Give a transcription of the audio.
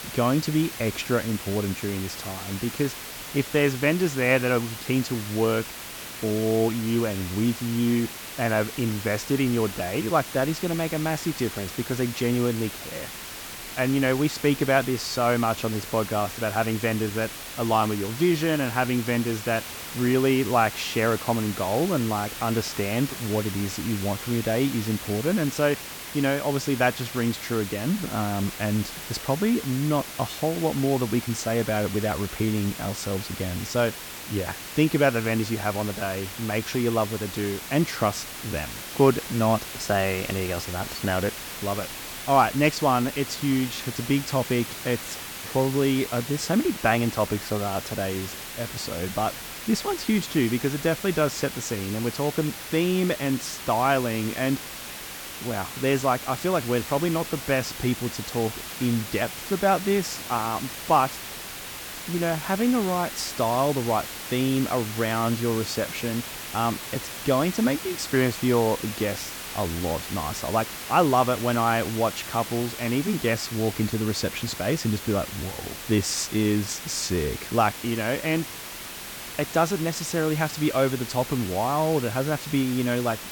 going to be extra important during this time because if there's vendors there that are keen to work for you and with you And have invested in your day, like that is going to make a massive difference because they genuinely care. And, you know, we speak about this so much on this podcast about having vendors that align with your vision and having vendors that really like share a common goal and like understand what it is that you want from your day is important. And so, you know, obviously that just rings true again. Um, And there's probably not a whole lot more that we can say about it without repeating ourselves again. So, yeah think about the vendors you have on the day make sure you love what they do and trust them could not say anything else than that Just nailed it love it all right next one it's huge it's a big topic it's probably uh, there's so many banging topics on uh, today's episode but this one's huge too because it definitely does set the scene and we're talking theme and styling and wow well, there's like i feel like we're probably not the best people to talk in depth about this um, but you know, having the right style, the right theme around your reception, um, it's going to make the experience for your guests a lot nicer. Like, I love it when I watch couples and even guests walk into the reception space and just be like, whoa, this is sick. Like, you know, and it doesn't necessarily have to be over the top and wild. It doesn't have to be, you know, like